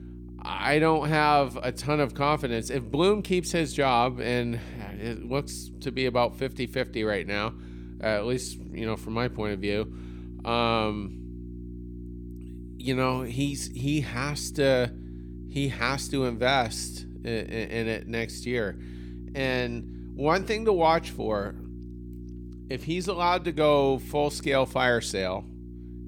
i don't have a ton of confidence if bloom keeps his job and it looks to be about 50-50 right now uh, at least you know from my point of view um you know he's he has to he has to invest in, in it next year and one thing to watch for if he's allowed to go full scale fire sale,